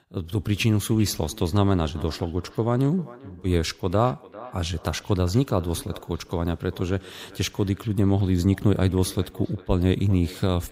tú príčinu súvislosť. To znamená, že došlo k očkovaniu, je škoda, a že tá škoda vznikla dôsledku očkovania, pretože tie škody kľudne mohli vzniknúť aj v dôsledku úplne iných